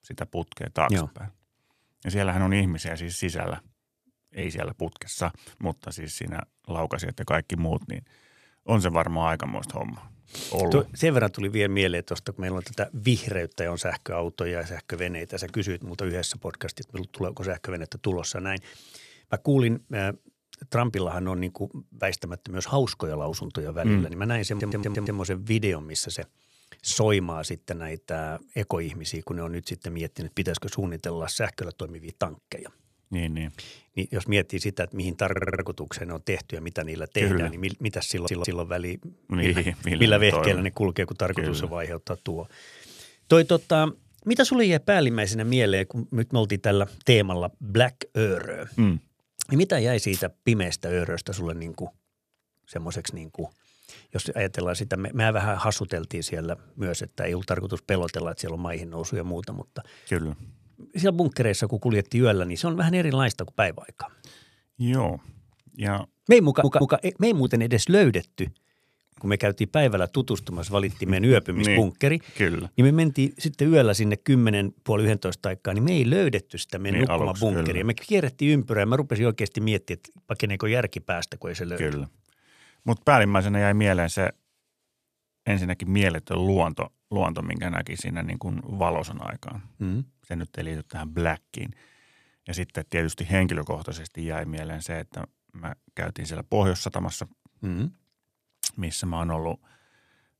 sitä putkea taaksepäin. Joo. Ja siellähän on ihmisiä siis sisällä, ei siellä putkessa, mutta siis siinä laukasi, että kaikki muut, niin – on se varmaan aikamoista homma. ollut. Sen verran tuli vielä mieleen tuosta, kun meillä on tätä vihreyttä ja on sähköautoja ja sähköveneitä. Sä kysyit muuta yhdessä podcastissa, että tuleeko sähkövenettä tulossa näin. Mä kuulin, että Trumpillahan on väistämättä myös hauskoja lausuntoja välillä, niin hmm. mä näin semmoisen videon, missä se soimaa sitten näitä ekoihmisiä, kun ne on nyt sitten miettinyt, että pitäisikö suunnitella sähköllä toimivia tankkeja. Niin, niin. niin, Jos miettii sitä, että mihin tarkoitukseen ne on tehty ja mitä niillä tehdään, Kyllä. niin mitä silloin väliä, niin, millä, millä vehkeellä ne kulkee, kun tarkoitus on vaiheuttaa tuo. Toi, tota, mitä sulle jäi päällimmäisenä mieleen, kun nyt me oltiin tällä teemalla Black Öry? Mm. Mitä jäi siitä pimeästä sulle sinulle niin semmoiseksi, niin jos ajatellaan sitä? mä vähän hassuteltiin siellä myös, että ei ollut tarkoitus pelotella, että siellä on maihin nousu ja muuta, mutta – siellä bunkkereissa, kun kuljettiin yöllä, niin se on vähän erilaista kuin päiväaika. Joo. Ja... Me, ei muka, me ei muuten edes löydetty, kun me käytiin päivällä tutustumassa, valittiin meidän yöpymisbunkeri. niin, niin, me mentiin sitten yöllä sinne 1030 aikaa, niin me ei löydetty sitä meidän niin aluksi, Me kierrettiin ympyrää, ja mä rupesin oikeasti miettimään, että pakeneeko järki päästä, kun ei se löydy. Kyllä. Mutta päällimmäisenä jäi mieleen se ensinnäkin mieletön luonto, luonto minkä näki siinä niin kuin aikaan. Mm. Se nyt ei liity tähän blackiin. Ja sitten tietysti henkilökohtaisesti jäi mieleen se, että mä käytiin siellä Pohjois-Satamassa, mm. missä mä oon ollut